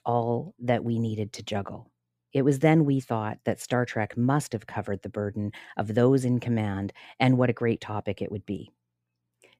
all that we needed to juggle. It was then we thought that Star Trek must have covered the burden of those in command and what a great topic it would be.